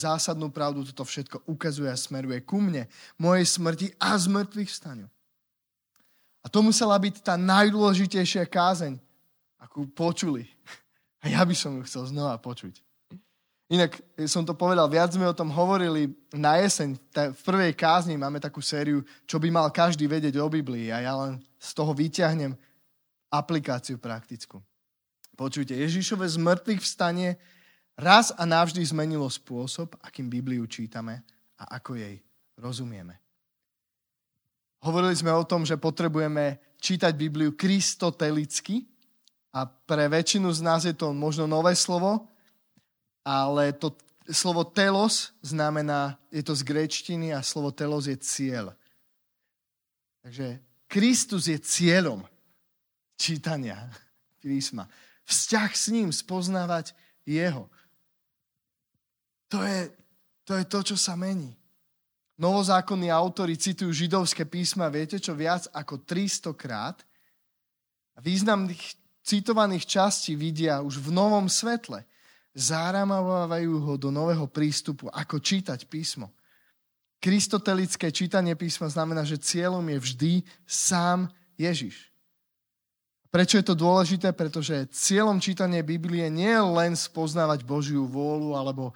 zásadnú pravdu, toto všetko ukazuje a smeruje ku mne, mojej smrti a z mŕtvych A to musela byť tá najdôležitejšia kázeň, akú počuli. A ja by som ju chcel znova počuť. Inak som to povedal, viac sme o tom hovorili na jeseň. V prvej kázni máme takú sériu, čo by mal každý vedieť o Biblii a ja len z toho vytiahnem aplikáciu praktickú. Počujte, Ježišove zmrtvých vstanie raz a navždy zmenilo spôsob, akým Bibliu čítame a ako jej rozumieme. Hovorili sme o tom, že potrebujeme čítať Bibliu kristotelicky a pre väčšinu z nás je to možno nové slovo, ale to slovo telos znamená, je to z gréčtiny a slovo telos je cieľ. Takže Kristus je cieľom čítania písma. Vzťah s ním, spoznávať jeho, to je, to je to, čo sa mení. Novozákonní autori citujú židovské písma, viete, čo viac ako 300 krát. Významných citovaných častí vidia už v novom svetle záramavávajú ho do nového prístupu, ako čítať písmo. Kristotelické čítanie písma znamená, že cieľom je vždy sám Ježiš. Prečo je to dôležité? Pretože cieľom čítania Biblie nie je len spoznávať Božiu vôľu alebo